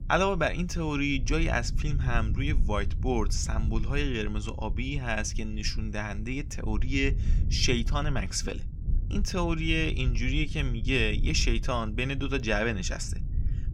علاوه بر این تئوری جایی از فیلم هم روی وایت بورد سمبول های قرمز و آبی هست که نشون دهنده تئوری شیطان مکسول این تئوری اینجوریه که میگه یه شیطان بین دو تا جعبه نشسته